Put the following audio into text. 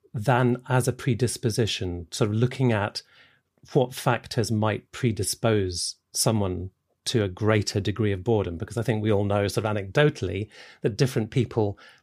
than as a predisposition, sort of looking at what factors might predispose someone to a greater degree of boredom because i think we all know sort of anecdotally that different people